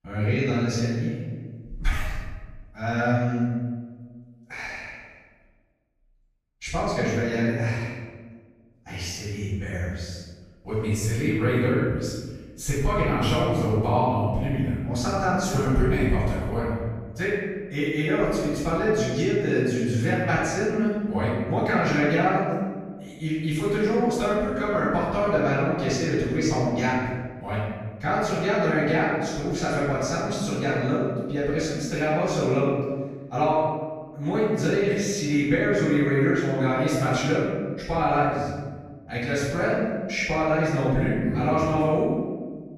Un rire dans l'escalier? um, je pense que je vais y aller. Hey, c'est les Bears. Oui, mais c'est les Raiders. C'est pas grand chose, l'autre bord non plus. Là. On s'entend dessus. C'est un peu n'importe quoi. Tu sais, et, et là, tu, tu parlais du guide, du, du verbatim. Oui. Moi, quand je regarde, il, il faut toujours. C'est un peu comme un porteur de ballon qui essaie de trouver son gap. Oui. Quand tu regardes un gap, tu trouves que ça ne fait pas de sens. Tu regardes l'autre, puis après ça, tu te rabats sur l'autre. Alors, moi, dire que si les Bears ou les Raiders vont gagner ce match-là, je suis pas à l'aise. Avec le spread, je suis pas à l'aise non plus. Mmh. Alors, je m'en vais où?